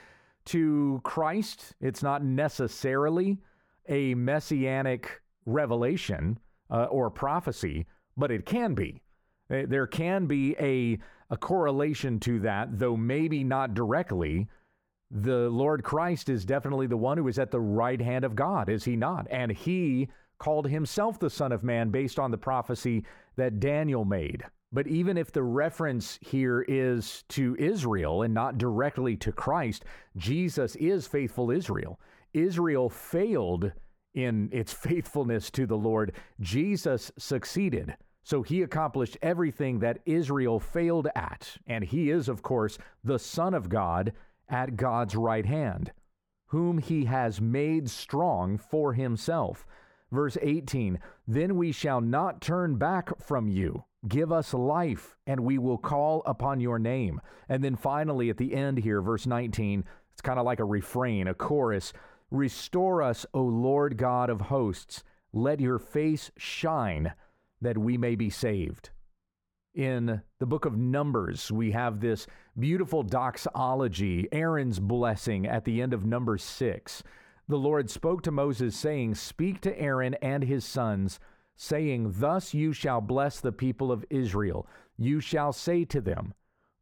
to Christ. It's not necessarily a messianic revelation uh, or prophecy, but it can be. There can be a, a correlation to that, though maybe not directly. The Lord Christ is definitely the one who is at the right hand of God, is he not? And he called himself the Son of Man based on the prophecy that Daniel made. But even if the reference here is to Israel and not directly to Christ, Jesus is faithful Israel. Israel failed in its faithfulness to the Lord, Jesus succeeded. So he accomplished everything that Israel failed at. And he is, of course, the Son of God at God's right hand, whom he has made strong for himself. Verse 18 Then we shall not turn back from you. Give us life, and we will call upon your name. And then finally, at the end here, verse 19, it's kind of like a refrain, a chorus Restore us, O Lord God of hosts. Let your face shine. That we may be saved. In the book of Numbers, we have this beautiful doxology, Aaron's blessing, at the end of number six. The Lord spoke to Moses, saying, Speak to Aaron and his sons, saying, Thus you shall bless the people of Israel. You shall say to them,